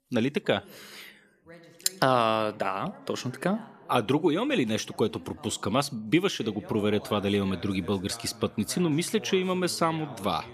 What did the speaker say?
Нали така? А, да, точно така. А друго, имаме ли нещо, което пропускам? Аз биваше да го проверя това, дали имаме други български спътници, но мисля, че имаме само два.